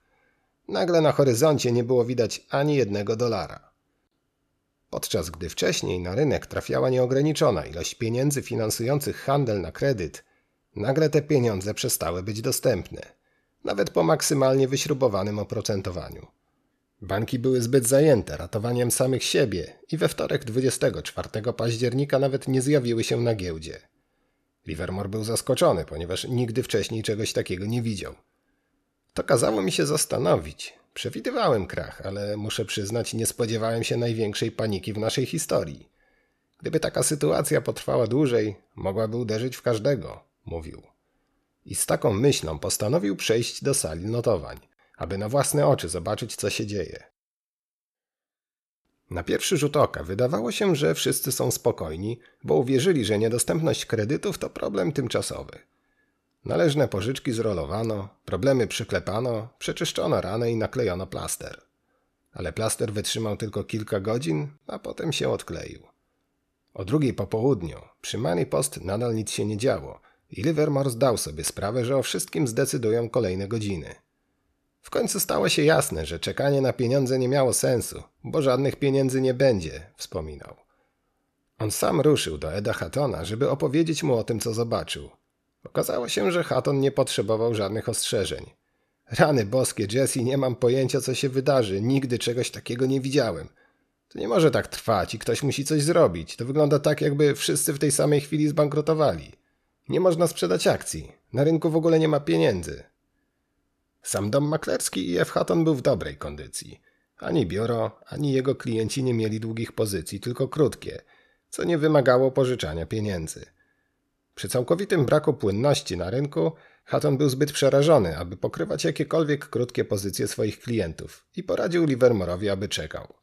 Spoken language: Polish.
Nagle na horyzoncie nie było widać ani jednego dolara. Podczas gdy wcześniej na rynek trafiała nieograniczona ilość pieniędzy finansujących handel na kredyt, nagle te pieniądze przestały być dostępne, nawet po maksymalnie wyśrubowanym oprocentowaniu. Banki były zbyt zajęte ratowaniem samych siebie i we wtorek 24 października nawet nie zjawiły się na giełdzie. Livermore był zaskoczony, ponieważ nigdy wcześniej czegoś takiego nie widział. To kazało mi się zastanowić. Przewidywałem krach, ale muszę przyznać, nie spodziewałem się największej paniki w naszej historii. Gdyby taka sytuacja potrwała dłużej, mogłaby uderzyć w każdego, mówił. I z taką myślą postanowił przejść do sali notowań, aby na własne oczy zobaczyć, co się dzieje. Na pierwszy rzut oka wydawało się, że wszyscy są spokojni, bo uwierzyli, że niedostępność kredytów to problem tymczasowy. Należne pożyczki zrolowano, problemy przyklepano, przeczyszczono ranę i naklejono plaster. Ale plaster wytrzymał tylko kilka godzin, a potem się odkleił. O drugiej popołudniu, mani post, nadal nic się nie działo, i Livermore zdał sobie sprawę, że o wszystkim zdecydują kolejne godziny. W końcu stało się jasne, że czekanie na pieniądze nie miało sensu, bo żadnych pieniędzy nie będzie, wspominał. On sam ruszył do Eda Hatona, żeby opowiedzieć mu o tym, co zobaczył. Okazało się, że Hatton nie potrzebował żadnych ostrzeżeń. Rany boskie, Jesse, nie mam pojęcia co się wydarzy. Nigdy czegoś takiego nie widziałem. To nie może tak trwać i ktoś musi coś zrobić. To wygląda tak, jakby wszyscy w tej samej chwili zbankrutowali. Nie można sprzedać akcji. Na rynku w ogóle nie ma pieniędzy. Sam dom maklerski i F. Hatton był w dobrej kondycji. Ani biuro, ani jego klienci nie mieli długich pozycji, tylko krótkie. Co nie wymagało pożyczania pieniędzy. Przy całkowitym braku płynności na rynku, Hutton był zbyt przerażony, aby pokrywać jakiekolwiek krótkie pozycje swoich klientów i poradził Livermorowi, aby czekał.